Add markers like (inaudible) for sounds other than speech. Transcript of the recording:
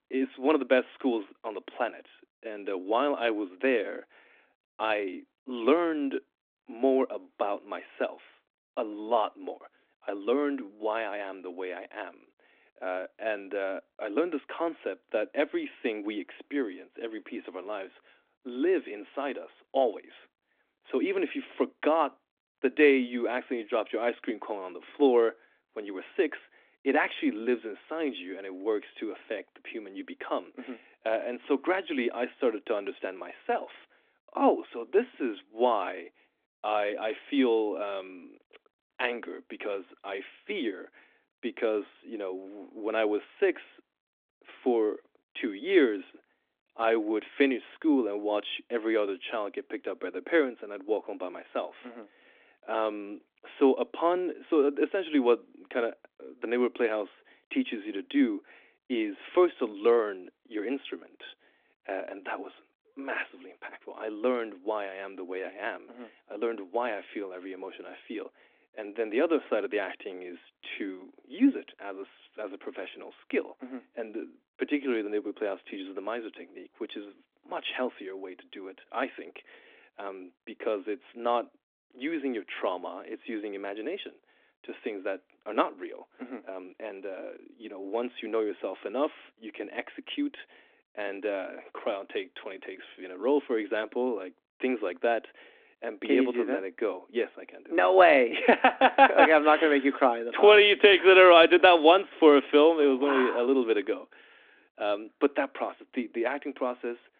it's one of the best schools on the planet, and uh, while I was there, I learned more about myself—a lot more. I learned why I am the way I am. Uh, and uh, i learned this concept that everything we experience every piece of our lives live inside us always so even if you forgot the day you accidentally dropped your ice cream cone on the floor when you were six it actually lives inside you and it works to affect the human you become mm-hmm. uh, and so gradually i started to understand myself oh so this is why i, I feel um, anger because i fear because you know, when I was six, for two years, I would finish school and watch every other child get picked up by their parents, and I'd walk home by myself. Mm-hmm. Um, so upon, so essentially, what kind of the neighborhood playhouse teaches you to do is first to learn your instrument, uh, and that was massively impactful. I learned why I am the way I am. Mm-hmm. I learned why I feel every emotion I feel. And then the other side of the acting is to use it as a, as a professional skill. Mm-hmm. And particularly, the Neighborhood Playhouse teaches the Miser technique, which is a much healthier way to do it, I think, um, because it's not using your trauma, it's using imagination to things that are not real. Mm-hmm. Um, and uh, you know, once you know yourself enough, you can execute and cry uh, on take 20 takes in a row, for example, like things like that. And be can able to that? let it go. Yes, I can do no that. No way. (laughs) okay, I'm not going to make you cry. The 20 point. takes in a row. I did that once for a film. It was wow. only a little bit ago, um, but that process, the the acting process,